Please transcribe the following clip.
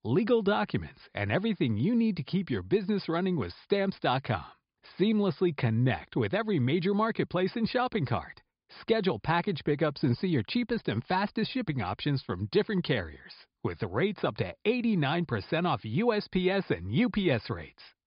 legal documents, and everything you need to keep your business running with Stamps.com seamlessly connect with every major marketplace and shopping cart. Schedule package pickups and see your cheapest and fastest shipping options from different carriers with rates up to 89% off USPS and UPS rates.